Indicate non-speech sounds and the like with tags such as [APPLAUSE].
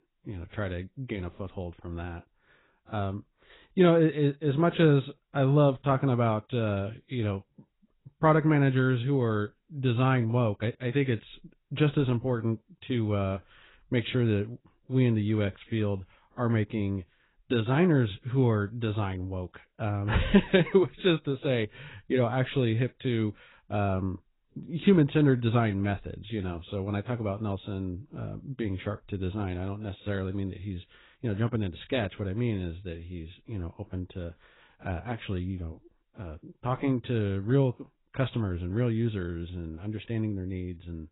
you know try to gain a foothold from that? Um, you know, as much as I love talking about uh, you know product managers who are design woke, i, I think it's just as important to uh, make sure that we in the ux field are making designers who are design woke, um, [LAUGHS] which is to say, you know, actually hip to um, human-centered design methods, you know. so when i talk about nelson uh, being sharp to design, i don't necessarily mean that he's, you know, jumping into sketch. what i mean is that he's, you know, open to uh, actually, you know, uh, talking to real, customers and real users and understanding their needs and